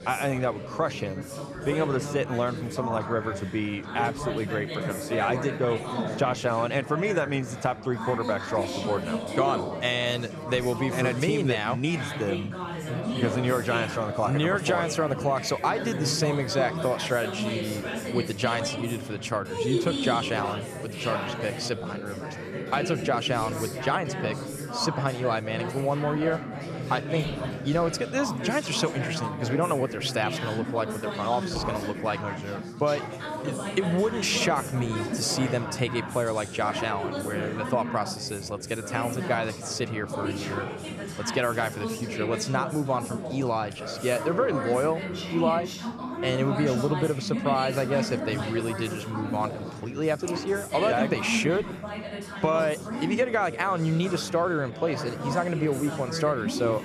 I, I think that would crush him. Being able to sit and learn from someone like Rivers would be absolutely great for him. So yeah, I did go Josh Allen. And for me, that means the top three quarterbacks are off the board now. Gone. And they will be for me now. And a, a team, team now. That needs them because the New York Giants are on the clock. New York Giants are on the clock. So I did the same exact thought strategy with the Giants that you did for the Chargers. You took Josh Allen with the Chargers pick, sit behind Rivers. I took Josh Allen with the Giants pick, Sit behind Eli Manning for one more year. I think, you know, it's good. This Giants are so interesting because we don't know what their staff's gonna look like, what their front office is gonna look like. No joke. But it, it wouldn't shock me to see them take a player like Josh Allen where the thought process is, let's get a talented guy that could sit here for a year. Let's get our guy for the future. Let's not move on from Eli just yet. They're very loyal to Eli, and it would be a little bit of a surprise, I guess, if they really did just move on completely after this year. Although yeah, I think I, they should. But if you get a guy like Allen, you need a starter in place, and he's not going to be a week one starter. So